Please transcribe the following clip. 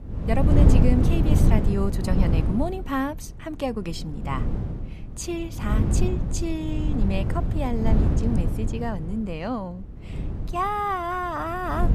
여러분은 지금 KBS 라디오 조정현의 Good Morning Pops 함께하고 계십니다. 7477님의 커피 알람 인증 메시지가 왔는데요. 꺄악!